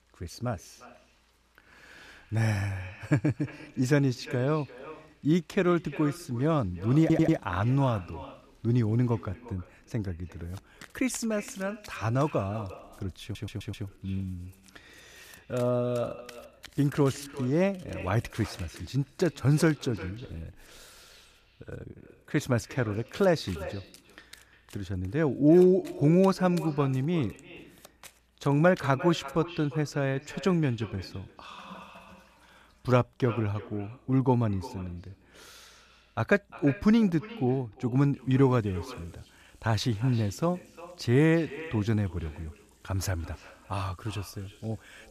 Christmas. 네, 이선희 씨가요. 이 캐롤 듣고 있으면 눈이 안 와도 눈이 오는 것 같은 생각이 들어요. 크리스마스란 단어가 그렇죠. 음, 어, 빈크로스비의 White c h r i s t m a s 진짜 전설적인 에, 에, 크리스마스 캐롤의 클래식이죠. 들으셨는데요. 오, 0539번님이 정말 가고 싶었던 회사의 최종 면접에서 아, 불합격을 하고 울고만 있었는데 아까 오프닝 듣고 조금은 위로가 되었습니다. 다시 힘내서 재 도전해 보려고요. 감사합니다. 아 그러셨어요. 어,